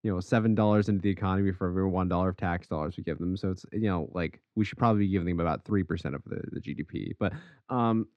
you know seven dollars into the economy for every one dollar of tax dollars we give them. So it's you know like we should probably be giving them about three percent of the the GDP. But um,